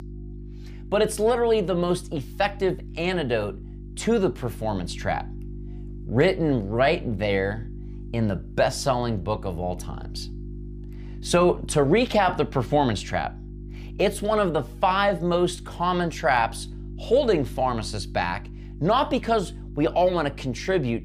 But it's literally the most effective antidote to the performance trap, written right there in the best selling book of all times. So, to recap the performance trap, it's one of the five most common traps holding pharmacists back, not because we all want to contribute